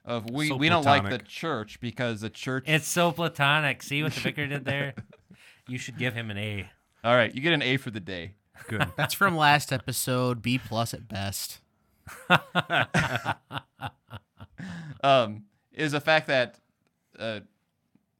of we so we don't like the church because the church it's so platonic. See what the vicar did there? you should give him an A. All right, you get an A for the day. Good. That's from last episode, B plus at best. Um, is the fact that